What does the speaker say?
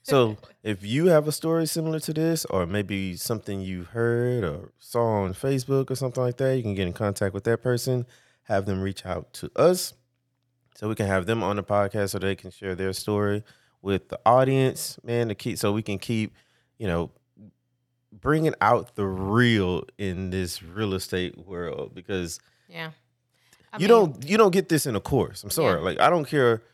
So if you have a story similar to this or maybe something you heard or saw on Facebook or something like that you can get in contact with that person have them reach out to us so we can have them on the podcast so they can share their story with the audience man to keep so we can keep you know bringing out the real in this real estate world because yeah. You mean, don't you don't get this in a course I'm sorry yeah. like I don't care